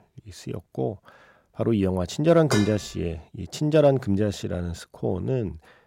쓰였고 바로 이 영화 친절한 금자씨의 이 친절한 금자씨라는 스코어는